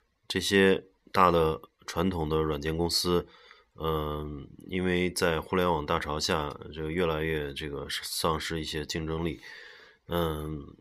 这些大的传统的软件公司，嗯，因为在互联网大潮下，就越来越这个丧失一些竞争力。